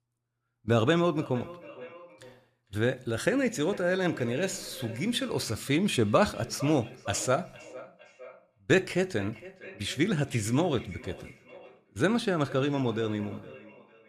בהרבה מאוד מקומות. ולכן היצירות האלה הם כנראה סוגים של אוספים שבאך עצמו עשה בקטן, בשביל התזמורת בקטן. זה מה שהמחקרים המודרניים אומרים.